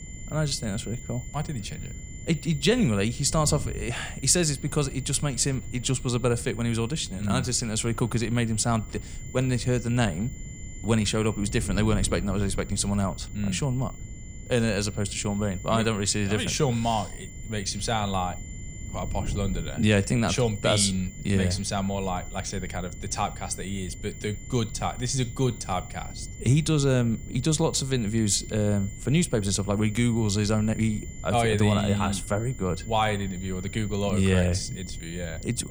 and I just think that's really cool. Why did he change it? it, it Genuinely, he starts off. It, he says it's because it just makes him. It just was a better fit when he was auditioning. And mm. I just think that's really cool because it made him sound. When they heard the name, when he showed up, it was different. They weren't expecting. I was expecting someone else, mm. like Sean Mark. It as opposed to Sean Bean, but I, mean, I don't really see the difference. I mean, Sean Mark it makes him sound like quite a posh Londoner. Yeah, I think that Sean t- Bean does, makes yeah. him sound more like, like I say, the kind of the typecast that he is. But the good type. This is a good typecast. He does. Um, he does lots of interviews um, for newspapers and stuff like where he Google's his own. name. Oh, yeah, the, the one that has very good wide interview or the Google auto. Yeah. interview. Yeah, it's